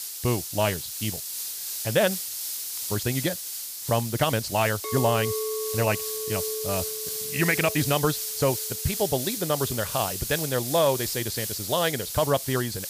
Boo. Liars. Evil. And then, first thing you get from the comments, liar, you're lying, and they're like, you know, uh, you're making up these numbers. So the people believe the numbers when they're high but then when they're low they say desantis is lying and there's cover-up theories and